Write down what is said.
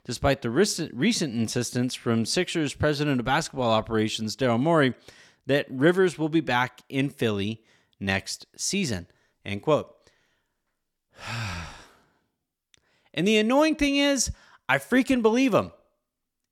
despite the recent, recent insistence from sixers president of basketball operations daryl morey that rivers will be back in philly next season end quote and the annoying thing is i freaking believe him